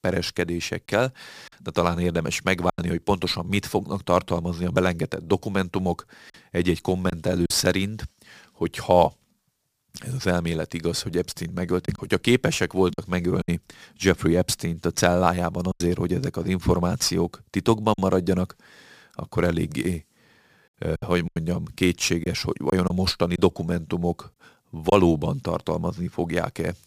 pereskedésekkel, de talán érdemes megválni, hogy pontosan mit fognak tartalmazni a belengetett dokumentumok. Egy-egy kommentelő szerint hogyha ez az elmélet igaz, hogy Epsteint megölték, hogyha képesek voltak megölni Jeffrey epstein t a cellájában azért, hogy ezek az információk titokban maradjanak, akkor eléggé, hogy mondjam, kétséges, hogy vajon a mostani dokumentumok valóban tartalmazni fogják-e